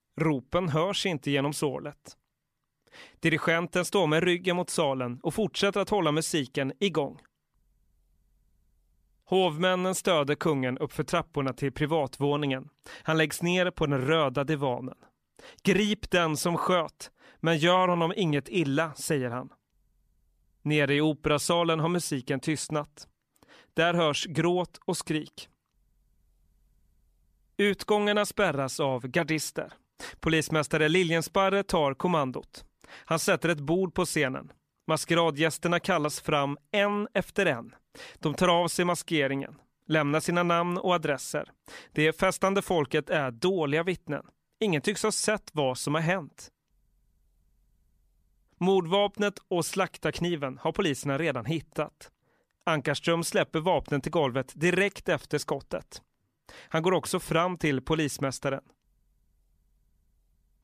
Ropen hörs inte genom sålet. Dirigenten står med ryggen mot salen och fortsätter att hålla musiken igång. Hovmännen stöder kungen uppför trapporna till privatvåningen. Han läggs ner på den röda divanen. Grip den som sköt, men gör honom inget illa, säger han. Nere i operasalen har musiken tystnat. Där hörs gråt och skrik. Utgångarna spärras av gardister. Polismästare Liljensparre tar kommandot. Han sätter ett bord på scenen. Maskeradgästerna kallas fram en efter en. De tar av sig maskeringen, lämnar sina namn och adresser. Det fästande folket är dåliga vittnen. Ingen tycks ha sett vad som har hänt. Mordvapnet och slaktakniven har poliserna redan hittat. Ankarström släpper vapnen till golvet direkt efter skottet. Han går också fram till polismästaren.